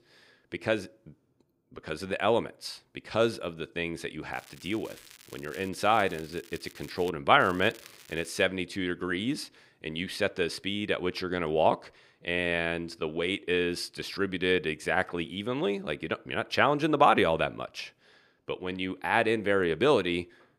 because because of the elements, because of the things that you have to deal with when you're inside and it's a controlled environment and it's 72 degrees and you set the speed at which you're going to walk. And the weight is distributed exactly evenly, like you don't you're not challenging the body all that much. But when you add in variability,